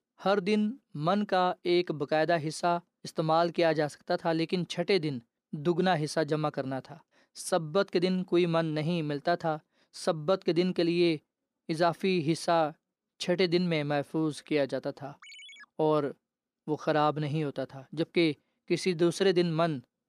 ہر دن من کا ایک باقاعدہ حصہ استعمال کیا جا سکتا تھا لیکن چھٹے دن دگنا حصہ جمع کرنا تھا سبت کے دن کوئی من نہیں ملتا تھا سبت کے دن کے لیے اضافی حصہ چھٹے دن میں محفوظ کیا جاتا تھا اور وہ خراب نہیں ہوتا تھا جب کہ کسی دوسرے دن من